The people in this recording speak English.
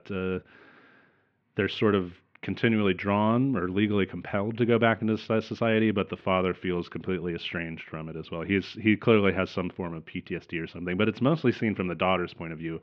uh, they're sort of. Continually drawn or legally compelled to go back into society, but the father feels completely estranged from it as well. He's he clearly has some form of PTSD or something, but it's mostly seen from the daughter's point of view